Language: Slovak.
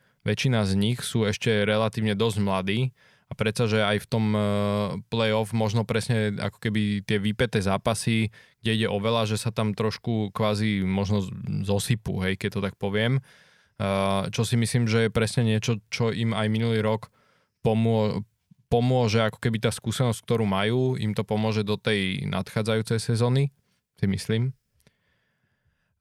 väčšina z nich sú ešte relatívne dosť mladí a predsa, že aj v tom play-off možno presne ako keby tie výpeté zápasy, kde ide oveľa, že sa tam trošku kvázi možno zosypu, hej, keď to tak poviem. Čo si myslím, že je presne niečo, čo im aj minulý rok pomô pomôže ako keby tá skúsenosť, ktorú majú, im to pomôže do tej nadchádzajúcej sezóny, si myslím.